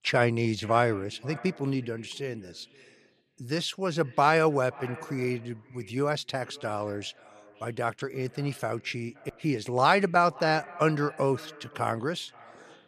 Chinese virus. I think people need to understand this. This was a bioweapon created with US tax dollars by Dr. Anthony Fauci. He has lied about that under oath to Congress.